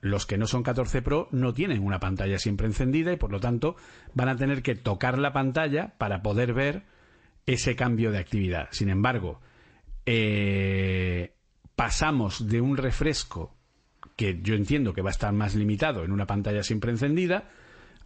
los que no son 14 Pro no tienen una pantalla siempre encendida y por lo tanto van a tener que tocar la pantalla para poder ver ese cambio de actividad. Sin embargo, eh, pasamos de un refresco que yo entiendo que va a estar más limitado en una pantalla siempre encendida